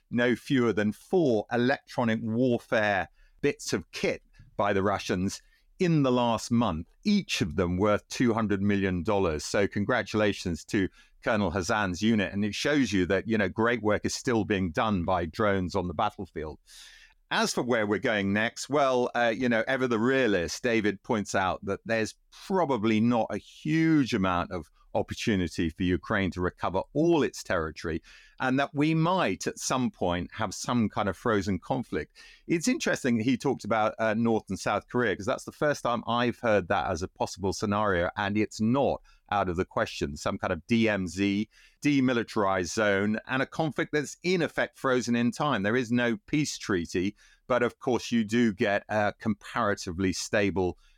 no fewer than 4 electronic warfare bits of kit by the russians in the last month each of them worth 200 million dollars so congratulations to Colonel Hazan's unit, and it shows you that you know great work is still being done by drones on the battlefield. As for where we're going next, well, uh, you know, ever the realist, David points out that there's probably not a huge amount of opportunity for Ukraine to recover all its territory and that we might at some point have some kind of frozen conflict it's interesting he talked about uh, north and south korea because that's the first time i've heard that as a possible scenario and it's not out of the question some kind of dmz demilitarized zone and a conflict that's in effect frozen in time there is no peace treaty but of course you do get a comparatively stable